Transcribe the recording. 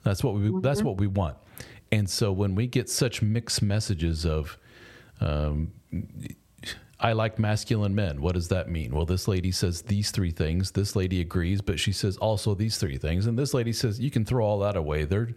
That's what we mm-hmm. that's what we want. And so when we get such mixed messages of um, I like masculine men. What does that mean? Well, this lady says these three things. This lady agrees, but she says also these three things. And this lady says you can throw all that away. They're